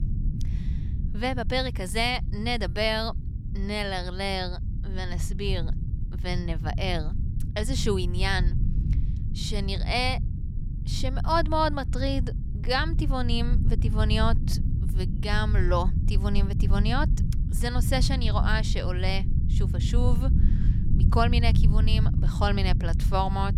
ובפרק הזה נדבר, נלרלר, ונסביר, ונבער איזשהו עניין שנראה שמאוד מאוד מטריד גם טבעונים וטבעוניות וגם לא טבעונים וטבעוניות. זה נושא שאני רואה שעולה שוב ושוב מכל מיני כיוונים, בכל מיני